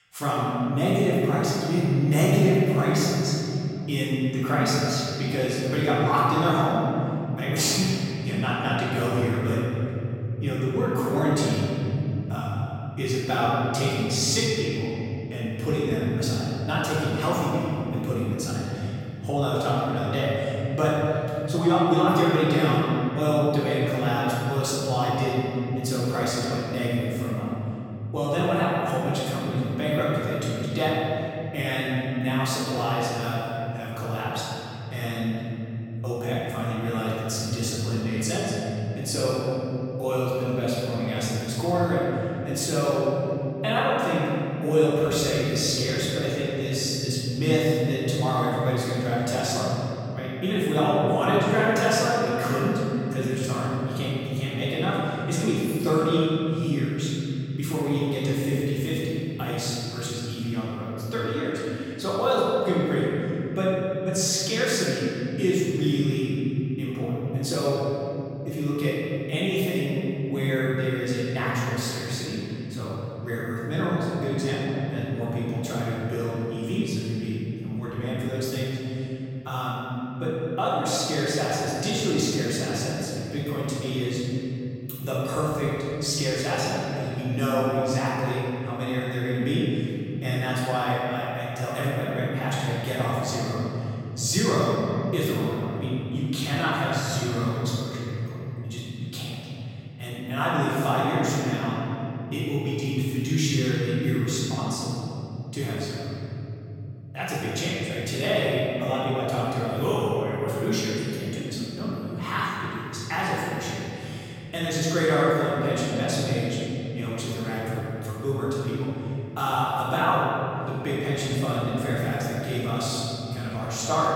from negative prices. We had negative prices in the crisis because everybody got locked in their home, right? Which, again, yeah, not not to go here, but you know, the word quarantine uh, is about taking sick people and putting them aside, not taking healthy people and putting them inside. Whole another topic for another day, but so we we locked everybody down. Oil demand collapsed. Oil supply didn't, and so prices went negative for a month. Well, then what happened? A whole bunch of companies went bankrupt because they had too much debt, and now supplies have have collapsed. And OPEC finally realized that some discipline made sense, and so oil has been the best performing asset this quarter. And and so, and I don't think. Oil per se is scarce, but I think this this myth that tomorrow everybody's gonna drive a Tesla, right? Even if we all wanted to drive a Tesla, we couldn't, because there just aren't, you can't you can't make enough. It's gonna be 30 years before we even get to 50-50 ice versus EV on the roads. 30 years. So oil is gonna be pretty good. But but scarcity is really important. And so if you look at anything where there is a natural scarcity, so Rare earth minerals is a good example. As more people try to build EVs, there's going to be you know, more demand for those things. Um, but other scarce assets, digitally scarce assets, you know, Bitcoin to me is the perfect scarce asset because we know exactly how many are there going to be. And that's why I, I tell everybody, right? Hashtag get off zero. Zero is the wrong number. I mean, you cannot have zero exposure to Bitcoin. You just you can't. And, and I believe five years from now, it will be deemed fiduciarily irresponsible to have zero. That's a big change, right? Today, a lot of people I talk to are like, oh, we're fiduciaries, we can't do this. I'm like, no, no, you have to do this as a fiduciary. And there's this great article in Pension Investment Age, you know, which is the rag for, for Boomer to people, uh, about the big pension fund in Fairfax that gave us kind of our